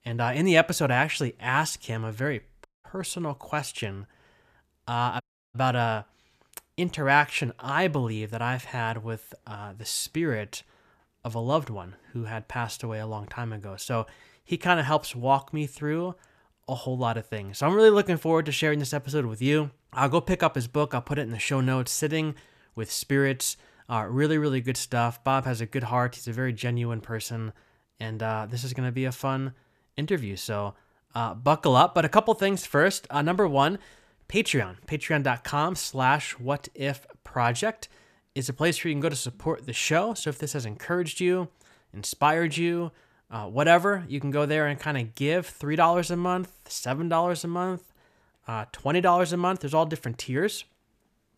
and uh, in the episode, I actually asked him a very personal question uh, about a interaction. I believe that I've had with uh, the spirit of a loved one who had passed away a long time ago. So he kind of helps walk me through a whole lot of things. So I'm really looking forward to sharing this episode with you. I'll go pick up his book. I'll put it in the show notes. Sitting. With spirits, uh, really, really good stuff. Bob has a good heart. He's a very genuine person. And uh, this is gonna be a fun interview. So uh, buckle up. But a couple things first. Uh, number one, Patreon, patreon.com slash what if project is a place where you can go to support the show. So if this has encouraged you, inspired you, uh, whatever, you can go there and kind of give $3 a month, $7 a month, uh, $20 a month. There's all different tiers.